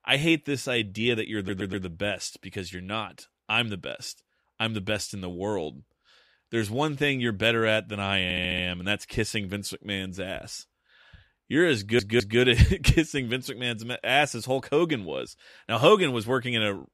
I hate this idea that you're the best because you're not. I'm the best. I'm the best in the world. There's one thing you're better at than I am, and that's kissing Vince McMahon's ass you're as good at kissing vince mcmahon's ass as hulk hogan was now hogan was working in a